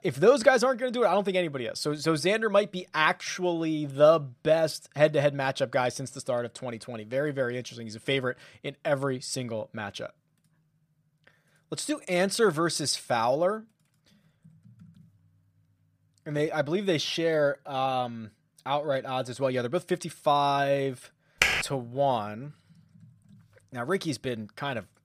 if those guys aren't going to do it i don't think anybody is so, so xander might be actually the best head-to-head matchup guy since the start of 2020 very very interesting he's a favorite in every single matchup let's do answer versus fowler and they i believe they share um, outright odds as well yeah they're both 55 to 1 now ricky's been kind of